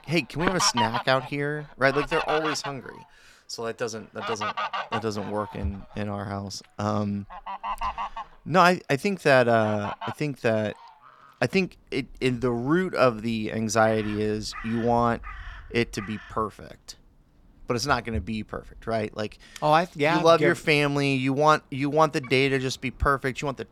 Hey, can we have a snack out here? Right? Like they're always hungry. So that doesn't, that doesn't, that doesn't work in, in our house. Um, no, I, I think that, uh, I think that, I think it, in the root of the anxiety is you want it to be perfect, but it's not going to be perfect, right? Like, oh, I th- yeah, you love given- your family. You want you want the day to just be perfect. You want the